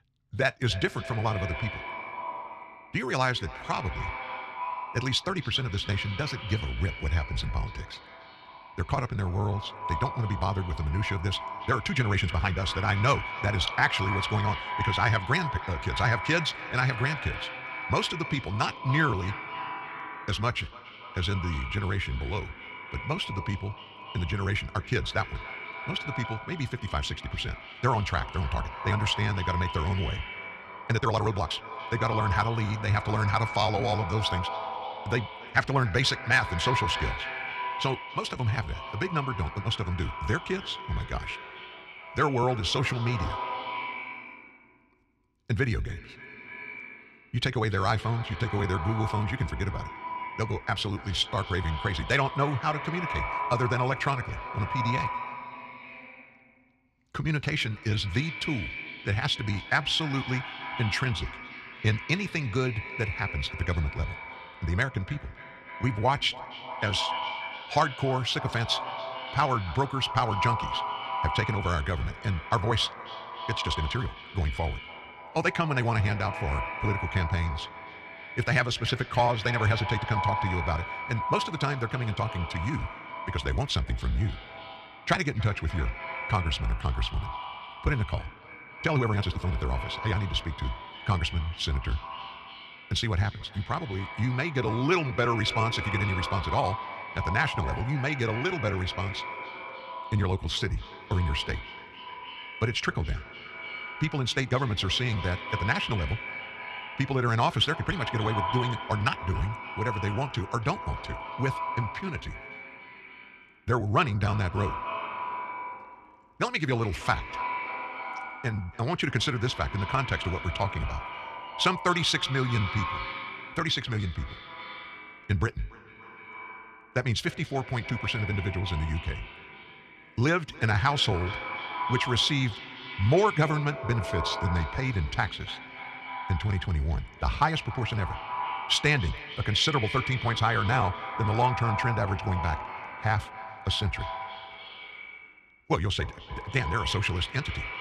that is different from a lot of other people. Do you realize that probably at least 30% of this nation doesn't give a rip what happens in politics? They're caught up in their worlds. They don't want to be bothered with the minutiae of this. There are two generations behind us that I know that is actually what's going on because I have grandkids. I have kids and I have grandkids. Most of the people, not nearly as much as in the generation below, but most of the people in the generation are kids, that one. Most of the people, maybe 55, 60%, they're on track. They're on target. They understand they've got to make their own way and that there are a lot of roadblocks. They've got to learn how to lead. They have to learn how to follow all of those things. They have to learn basic math and social skills. So most of them have that. A big number don't, but most of them do. Their kids, oh my gosh. Their world is social media and video games. You take away their iPhones, you take away their Google phones, you can forget about it. They'll go absolutely stark raving crazy. They don't know how to communicate other than electronically on a PDA. Communication is the tool. That has to be absolutely intrinsic in anything good that happens at the government level. And the American people, we've watched as hardcore sycophants, powered brokers, powered junkies have taken over our government. And our voice, it's just immaterial going forward. Oh, they come when they want to hand out for. Political campaigns. If they have a specific cause, they never hesitate to come talk to you about it. And most of the time, they're coming and talking to you because they want something from you. Try to get in touch with your congressman or congresswoman. Put in a call. Tell whoever answers the phone at their office hey, I need to speak to congressman, senator. And see what happens. You probably, you may get a little better response if you get any response at all at the national level. You may get a little better response in your local city or in your state. But it's trickled down. People in state governments are seeing that at the national level, people that are in office there could pretty much get away with doing or not doing. Whatever they want to or don't want to with impunity. They're running down that road. Now, let me give you a little fact. And I want you to consider this fact in the context of what we're talking about. Some 36 million people, 36 million people in Britain. That means 54.2% of individuals in the UK lived in a household which received more government benefits than they paid in taxes in 2021. The highest proportion ever. Standing a considerable 13 points higher now than the long-term trend average going back half a century. Well, you'll say, Dan, they're a socialist entity.